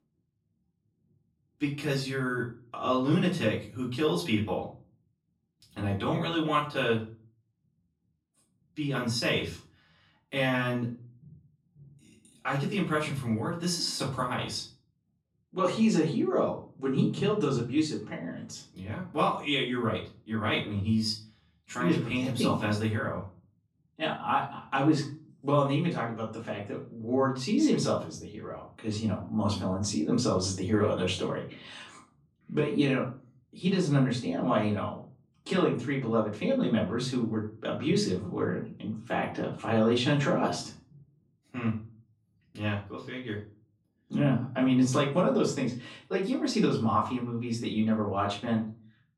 because you're a lunatic who kills people. And I don't really want to be unsafe. And I get the impression from Ward this is a surprise. Well, he's a hero when he killed those abusive parents. Yeah. Well, yeah, you're right. You're right. I mean, he's trying he to paint himself him. as the hero. Yeah, I I was well, and they even talk about the fact that Ward sees himself as the hero, because you know, most villains see themselves as the hero in their story. But you know, he doesn't understand why, you know killing three beloved family members who were abusive were in fact a violation of trust hmm. yeah go figure yeah i mean it's like one of those things like you ever see those mafia movies that you never watch ben